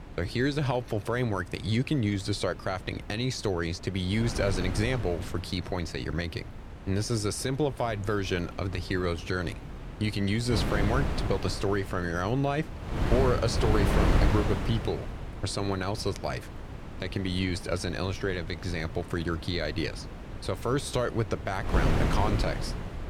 So here's a helpful framework that you can use to start crafting any stories to be used as an example for key points that you're making. And this is a simplified version of the hero's journey. You can use this framework to build a story from your own life. Or a story from a group of people or someone else's life that can be used as an illustrative example for your key ideas. So, first start with the background, the context.